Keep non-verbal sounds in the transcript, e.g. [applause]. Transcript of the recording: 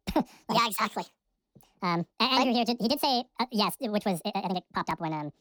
[laughs] like, yeah exactly um, a- andrew here he did say uh, yes which was i think it popped up when um,